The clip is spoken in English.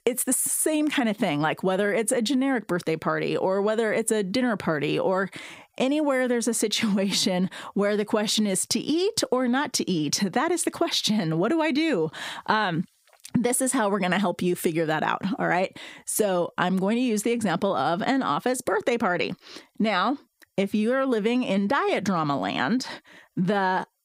it's the same kind of thing. Like whether it's a generic birthday party, or whether it's a dinner party, or anywhere there's a situation where the question is to eat or not to eat. That is the question. What do I do? Um, this is how we're going to help you figure that out. All right. So I'm going to use the example of an office birthday party. Now, if you are living in diet drama land, the